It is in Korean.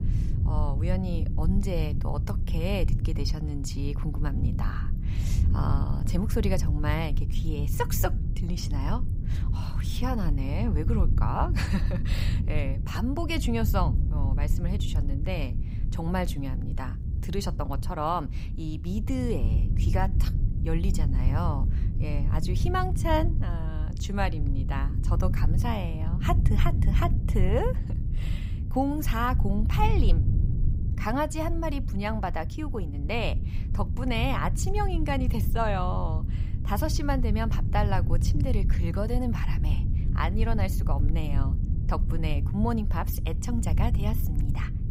어, 우연히 언제 또 어떻게 듣게 되셨는지 궁금합니다. 어, 제 목소리가 정말 이렇게 귀에 쏙쏙 들리시나요? 어, 희한하네. 왜 그럴까? 예, 반복의 중요성, 어, 말씀을 해주셨는데, 정말 중요합니다. 들으셨던 것처럼, 이 미드에 귀가 탁 열리잖아요. 예, 아주 희망찬, 아, 주말입니다. 저도 감사해요. 하트, 하트, 하트. 0408님. 강아지 한 마리 분양받아 키우고 있는데, 덕분에 아침형 인간이 됐어요. 5시만 되면 밥 달라고 침대를 긁어대는 바람에 안 일어날 수가 없네요. 덕분에 굿모닝 팝스 애청자가 되었습니다.